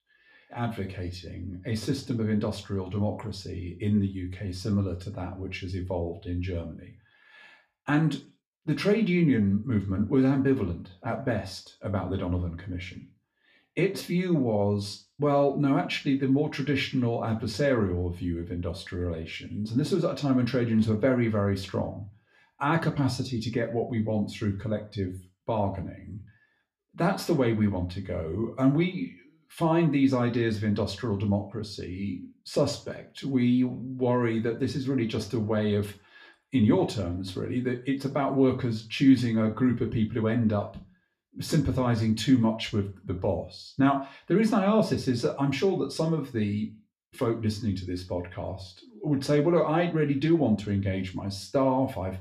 advocating a system of industrial democracy in the UK similar to that which has evolved in Germany. And the trade union movement was ambivalent at best about the Donovan Commission. Its view was well, no, actually, the more traditional adversarial view of industrial relations, and this was at a time when trade unions were very, very strong. Our capacity to get what we want through collective bargaining, that's the way we want to go. And we find these ideas of industrial democracy suspect. We worry that this is really just a way of, in your terms, really, that it's about workers choosing a group of people who end up sympathizing too much with the boss. Now, the reason I ask this is that I'm sure that some of the folk listening to this podcast would say, well, I really do want to engage my staff. I've